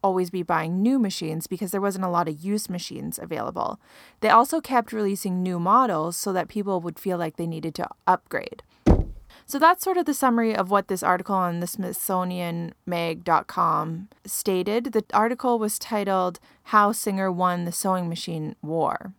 always be buying new machines because there wasn't a lot of used machines available. They also kept releasing new models so that people would feel like they needed to upgrade. So that's sort of the summary of what this article on the SmithsonianMag.com stated. The article was titled How Singer Won the Sewing Machine War.